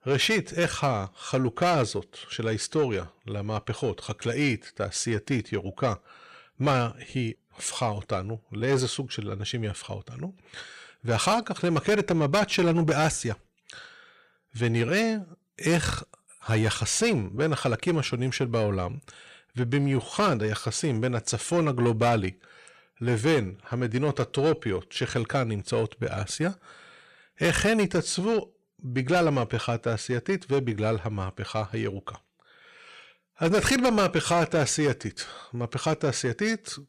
ראשית, איך החלוקה הזאת של ההיסטוריה למהפכות, חקלאית, תעשייתית, ירוקה, מה היא הפכה אותנו, לאיזה סוג של אנשים היא הפכה אותנו, ואחר כך למקד את המבט שלנו באסיה, ונראה איך היחסים בין החלקים השונים של בעולם. ובמיוחד היחסים בין הצפון הגלובלי לבין המדינות הטרופיות שחלקן נמצאות באסיה, איך הן התעצבו בגלל המהפכה התעשייתית ובגלל המהפכה הירוקה. אז נתחיל במהפכה התעשייתית. המהפכה התעשייתית